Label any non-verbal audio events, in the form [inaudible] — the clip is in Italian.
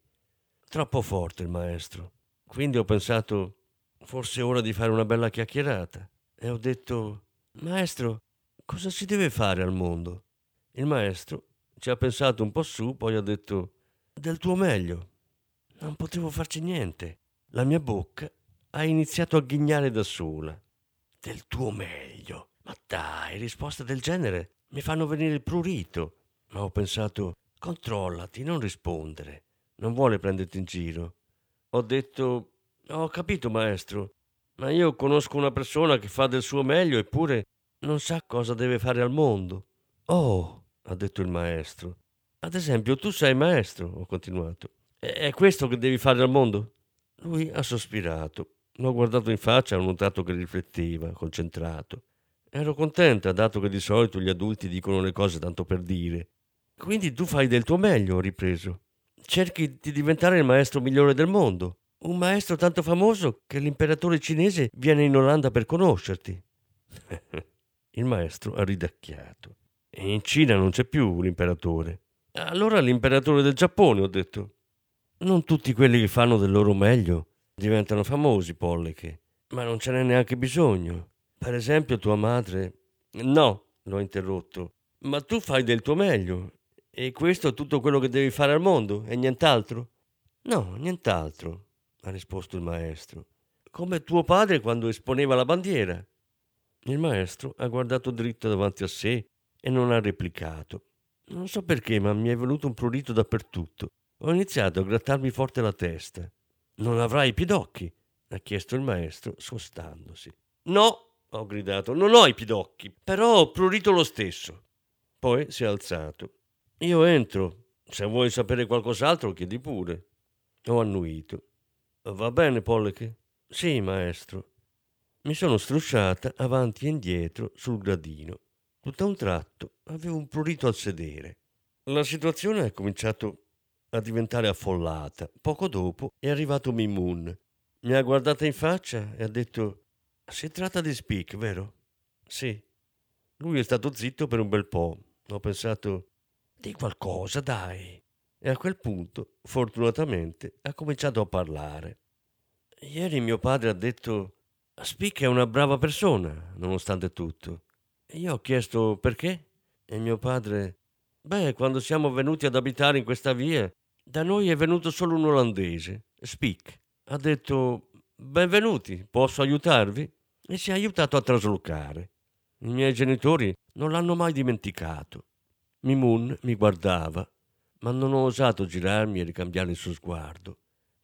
Troppo forte il maestro. Quindi ho pensato, forse è ora di fare una bella chiacchierata. E ho detto, Maestro, cosa si deve fare al mondo? Il maestro ci ha pensato un po' su, poi ha detto, Del tuo meglio. Non potevo farci niente. La mia bocca ha iniziato a ghignare da sola. Del tuo meglio. Ma dai, risposte del genere. Mi fanno venire il prurito. Ma ho pensato, controllati, non rispondere. Non vuole prenderti in giro. Ho detto, ho capito, maestro, ma io conosco una persona che fa del suo meglio eppure non sa cosa deve fare al mondo. Oh, ha detto il maestro, ad esempio tu sei maestro, ho continuato. È questo che devi fare al mondo. Lui ha sospirato. L'ho guardato in faccia a un trato che rifletteva, concentrato. Ero contenta, dato che di solito gli adulti dicono le cose tanto per dire. Quindi tu fai del tuo meglio, ho ripreso. Cerchi di diventare il maestro migliore del mondo. Un maestro tanto famoso che l'imperatore cinese viene in Olanda per conoscerti. [ride] il maestro ha ridacchiato. E in Cina non c'è più un imperatore. Allora l'imperatore del Giappone, ho detto. Non tutti quelli che fanno del loro meglio diventano famosi, Polleche. Ma non ce n'è neanche bisogno. Per esempio tua madre... No, l'ho interrotto. Ma tu fai del tuo meglio. E questo è tutto quello che devi fare al mondo? E nient'altro? No, nient'altro, ha risposto il maestro. Come tuo padre quando esponeva la bandiera. Il maestro ha guardato dritto davanti a sé e non ha replicato. Non so perché, ma mi è venuto un prurito dappertutto. Ho iniziato a grattarmi forte la testa. Non avrai i pidocchi? ha chiesto il maestro, scostandosi. No, ho gridato, non ho i pidocchi, però ho prurito lo stesso. Poi si è alzato. Io entro. Se vuoi sapere qualcos'altro chiedi pure. Ho annuito. Va bene, Pollec. Sì, maestro. Mi sono strusciata avanti e indietro sul gradino. Tutta un tratto avevo un prurito al sedere. La situazione è cominciata a diventare affollata. Poco dopo è arrivato Mimun. Mi ha guardato in faccia e ha detto: Si tratta di Speak, vero? Sì. Lui è stato zitto per un bel po'. Ho pensato. Di qualcosa, dai. E a quel punto, fortunatamente, ha cominciato a parlare. Ieri mio padre ha detto, Speak è una brava persona, nonostante tutto. E io ho chiesto perché. E mio padre, beh, quando siamo venuti ad abitare in questa via, da noi è venuto solo un olandese, Speak. Ha detto, benvenuti, posso aiutarvi? E si è aiutato a traslocare. I miei genitori non l'hanno mai dimenticato. Mimun mi guardava, ma non ho osato girarmi e ricambiare il suo sguardo,